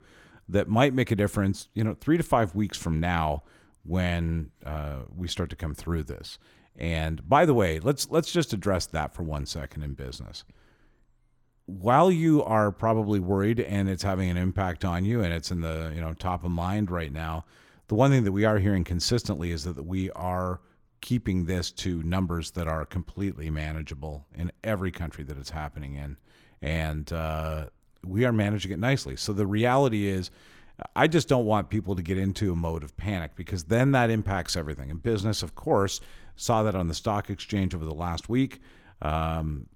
that might make a difference you know three to five weeks from now when uh, we start to come through this and by the way let's let's just address that for one second in business while you are probably worried and it's having an impact on you and it's in the you know top of mind right now the one thing that we are hearing consistently is that we are Keeping this to numbers that are completely manageable in every country that it's happening in. And uh, we are managing it nicely. So the reality is, I just don't want people to get into a mode of panic because then that impacts everything. And business, of course, saw that on the stock exchange over the last week